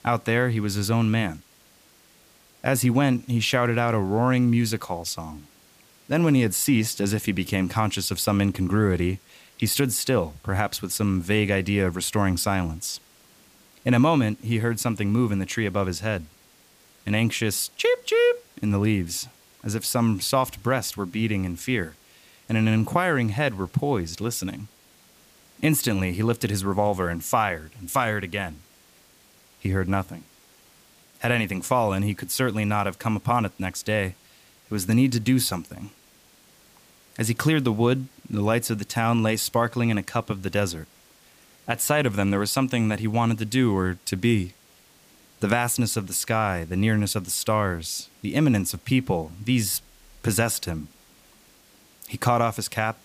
Out there, he was his own man. As he went, he shouted out a roaring music hall song. Then, when he had ceased, as if he became conscious of some incongruity, he stood still, perhaps with some vague idea of restoring silence. In a moment, he heard something move in the tree above his head an anxious cheep cheep in the leaves, as if some soft breast were beating in fear and an inquiring head were poised, listening. Instantly, he lifted his revolver and fired and fired again. He heard nothing. Had anything fallen, he could certainly not have come upon it the next day. It was the need to do something. As he cleared the wood, the lights of the town lay sparkling in a cup of the desert. At sight of them, there was something that he wanted to do or to be. The vastness of the sky, the nearness of the stars, the imminence of people, these possessed him. He caught off his cap